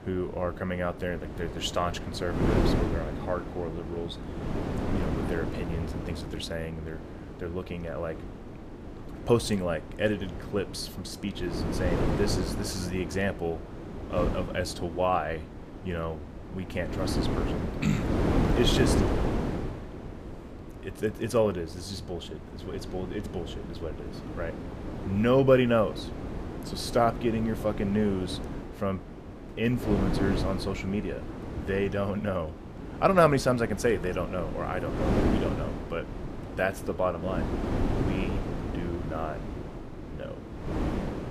who are coming out there like they're they're staunch conservatives or they're like hardcore liberals you know with their opinions and things that they're saying and they're they're looking at like posting like edited clips from speeches and saying that this is this is the example of, of as to why you know we can't trust this person it's just it's, it's it's all it is it's just bullshit it's what it's it's bullshit is what it is right nobody knows so stop getting your fucking news from influencers on social media they don't know i don't know how many times i can say they don't know or i don't know or we don't know but that's the bottom line we do not know